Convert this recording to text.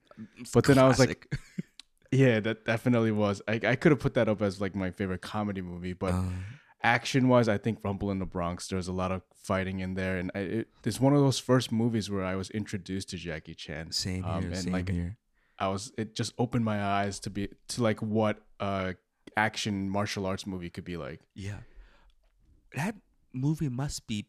it's but then classic. i was like yeah that definitely was i, I could have put that up as like my favorite comedy movie but um. Action wise, I think Rumble in the Bronx, there's a lot of fighting in there. And it's one of those first movies where I was introduced to Jackie Chan. Same here, um, same like here. I, I was it just opened my eyes to be to like what a uh, action martial arts movie could be like. Yeah. That movie must be